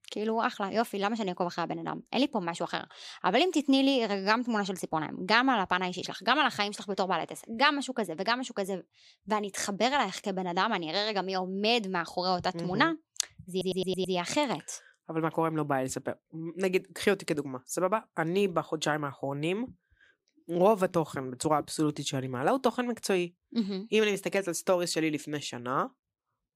כאילו, אחלה, יופי, למה שאני אקום אחרי הבן אדם? אין לי פה משהו אחר. אבל אם תתני לי רגע גם תמונה של ציפור נהיים, גם על הפן האישי שלך, גם על החיים שלך בתור בעלת עסק, גם משהו כזה וגם משהו כזה, ואני אתחבר אלייך כבן אדם, אני אראה רגע מי עומד מאחורי אותה תמונה, mm-hmm. זה יהיה אחרת. אבל מה קורה אם לא בעיה לספר. נגיד, קחי אותי כדוגמה, סבבה? אני בחודשיים האחרונים, רוב התוכן בצורה אבסולוטית שאני מעלה הוא תוכן מקצועי. Mm-hmm. אם אני מסתכלת על סטוריס שלי לפני שנה,